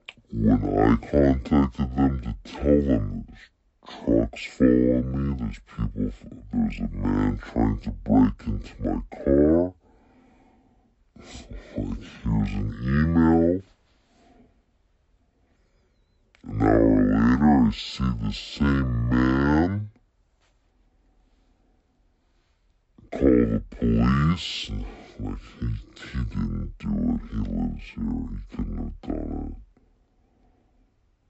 when I contacted them to tell them that there's trucks following me, there's people, there's a man trying to break into my car. like here's an email. An hour later, I see the same man. Call the police. Like he he didn't do it. He lives here. He couldn't have done it.